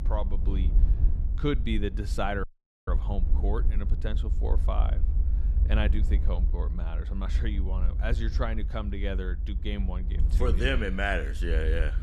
probably could be the decider of home court in a potential four or five. And I do think home court matters. I'm not sure you want to, as you're trying to come together, do game one, game two. For them, games. it matters. Yeah, yeah.